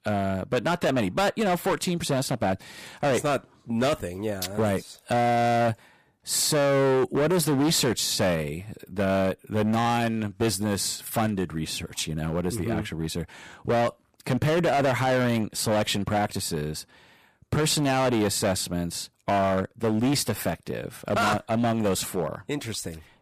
but not that many. But you know, fourteen percent that's not bad. All right, it's not nothing. Yeah, right. Uh, so what does the research say the the non-business funded research you know what is the mm-hmm. actual research well compared to other hiring selection practices personality assessments are the least effective am- ah. among those four Interesting